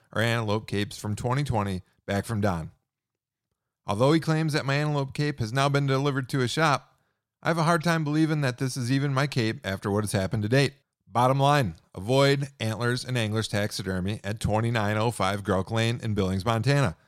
or antelope capes from 2020 back from don although he claims that my antelope cape has now been delivered to a shop i have a hard time believing that this is even my cape after what has happened to date Bottom line, avoid antlers and angler's taxidermy at 2905 Grok Lane in Billings, Montana.